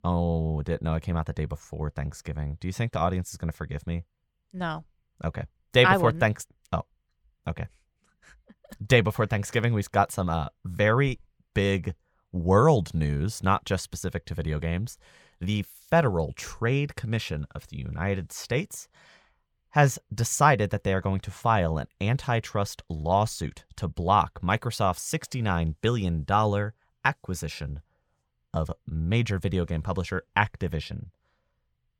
oh, didn't know. It came out the day before Thanksgiving. Do you think the audience is gonna forgive me? No. Okay. Day before I thanks. Oh. Okay. day before Thanksgiving, we've got some uh very big world news not just specific to video games the federal trade commission of the united states has decided that they are going to file an antitrust lawsuit to block microsoft's 69 billion dollar acquisition of major video game publisher activision